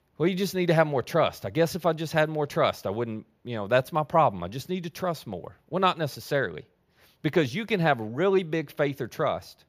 well, you just need to have more trust. I guess if I just had more trust, I wouldn't, you know, that's my problem. I just need to trust more. Well, not necessarily. Because you can have really big faith or trust,